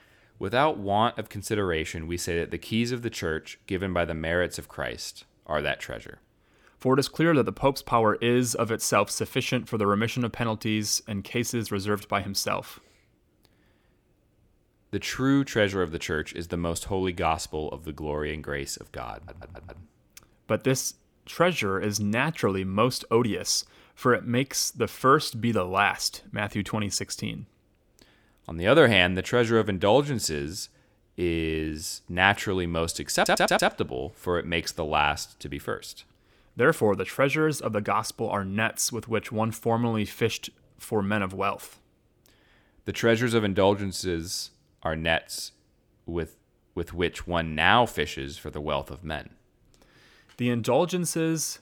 Without want of consideration, we say that the keys of the church, given by the merits of Christ, are that treasure. For it is clear that the Pope's power is of itself sufficient for the remission of penalties and cases reserved by himself. The true treasure of the church is the most holy gospel of the glory and grace of God. But this Treasure is naturally most odious for it makes the first be the last, Matthew 20:16. On the other hand, the treasure of indulgences is naturally most acceptable for it makes the last to be first. Therefore, the treasures of the gospel are nets with which one formerly fished for men of wealth. The treasures of indulgences are nets with with which one now fishes for the wealth of men. The indulgences